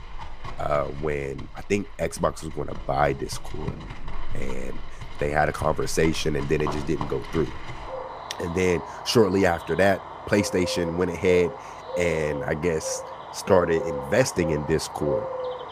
when i think xbox was going to buy discord and they had a conversation and then it just didn't go through and then shortly after that, PlayStation went ahead and I guess started investing in Discord.